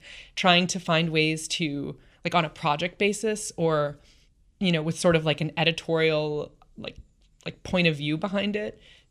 trying to find ways to like on a project basis or you know, with sort of like an editorial like like point of view behind it,